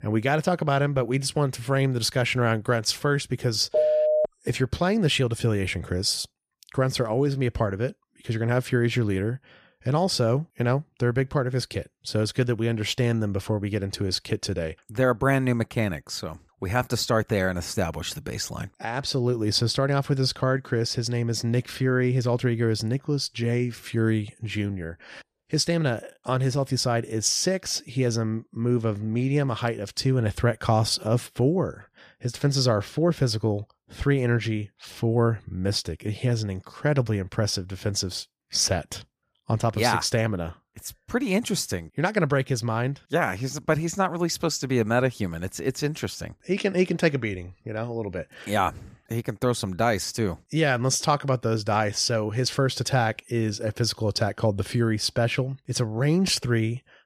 And we got to talk about him, but we just wanted to frame the discussion around Grunts first because if you're playing the Shield affiliation, Chris, Grunts are always going to be a part of it because you're going to have Fury as your leader. And also, you know, they're a big part of his kit. So it's good that we understand them before we get into his kit today. They're a brand new mechanic. So we have to start there and establish the baseline. Absolutely. So starting off with this card, Chris, his name is Nick Fury. His alter ego is Nicholas J. Fury Jr. His stamina on his healthy side is six. He has a move of medium, a height of two, and a threat cost of four. His defenses are four physical, three energy, four mystic. He has an incredibly impressive defensive set on top of yeah. six stamina. It's pretty interesting. You're not gonna break his mind. Yeah, he's but he's not really supposed to be a meta human. It's it's interesting. He can he can take a beating, you know, a little bit. Yeah he can throw some dice too yeah and let's talk about those dice so his first attack is a physical attack called the fury special it's a range 3